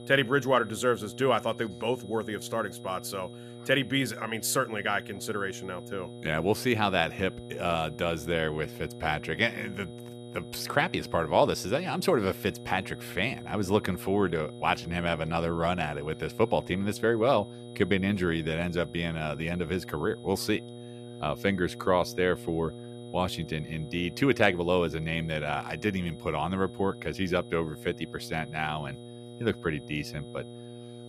Teddy Bridgewater deserves his due. I thought they were both worthy of starting spots. So Teddy B's, I mean, certainly a guy of consideration now too. Yeah, we'll see how that hip uh, does there with Fitzpatrick and, and the. The crappiest part of all this is that, you know, I'm sort of a Fitzpatrick fan. I was looking forward to watching him have another run at it with this football team. And this very well could be an injury that ends up being uh, the end of his career. We'll see. Uh, fingers crossed there for Washington, indeed. To Attack Below is a name that uh, I didn't even put on the report because he's up to over 50% now and he looks pretty decent, but.